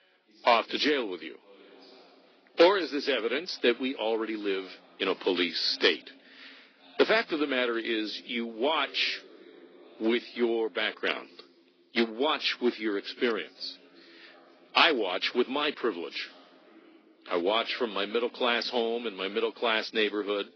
Off to jail with you. Or is this evidence that we already live in a police state? The fact of the matter is, you watch with your background you watch with your experience i watch with my privilege i watch from my middle class home in my middle class neighborhood